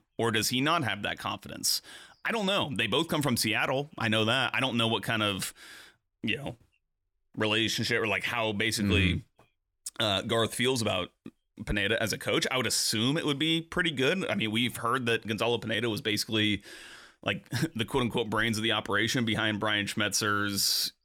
or does he not have that confidence? I don't know. They both come from Seattle. I know that. I don't know what kind of you know relationship or like how basically mm. uh, Garth feels about Pineda as a coach. I would assume it would be pretty good. I mean, we've heard that Gonzalo Pineda was basically. Like the quote unquote brains of the operation behind Brian Schmetzer's